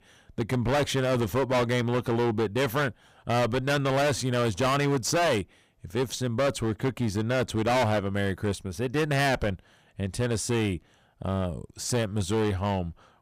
the complexion of the football game look a little bit different. Uh, but nonetheless, you know, as Johnny would say, if ifs and buts were cookies and nuts, we'd all have a merry Christmas. It didn't happen, and Tennessee uh, sent Missouri home